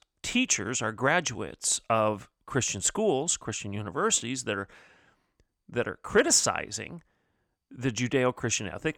teachers are graduates of Christian schools, Christian universities that are that are criticizing the Judeo-Christian ethic,